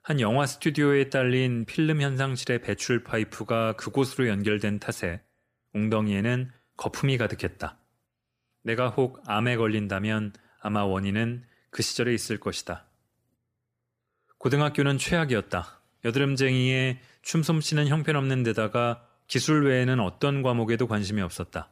한 영화 스튜디오에 딸린 필름 현상실의 배출 파이프가 그곳으로 연결된 탓에 웅덩이에는 거품이 가득했다. 내가 혹 암에 걸린다면 아마 원인은 그 시절에 있을 것이다. 고등학교는 최악이었다. 여드름쟁이에 춤 솜씨는 형편없는 데다가 기술 외에는 어떤 과목에도 관심이 없었다.